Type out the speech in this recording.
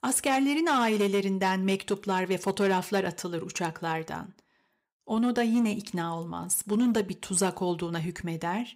askerlerin ailelerinden mektuplar ve fotoğraflar atılır uçaklardan. Onu da yine ikna olmaz, bunun da bir tuzak olduğuna hükmeder